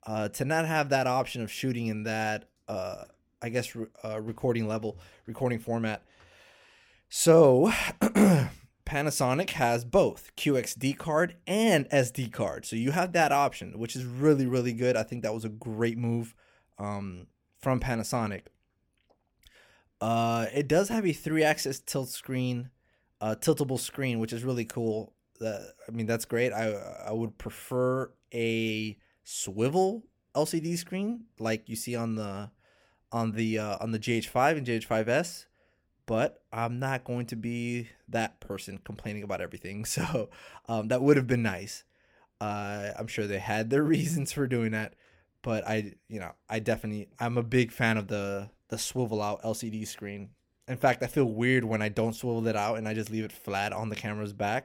uh, to not have that option of shooting in that, uh, I guess, re- uh, recording level, recording format. So, Panasonic has both QXD card and SD card. So, you have that option, which is really, really good. I think that was a great move um, from Panasonic. Uh, it does have a three axis tilt screen, uh, tiltable screen, which is really cool. Uh, I mean, that's great. I, I would prefer a swivel LCD screen like you see on the, on the, uh, on the GH5 and GH5S, but I'm not going to be that person complaining about everything. So, um, that would have been nice. Uh, I'm sure they had their reasons for doing that, but I, you know, I definitely, I'm a big fan of the... Swivel out L C D screen. In fact, I feel weird when I don't swivel it out and I just leave it flat on the camera's back.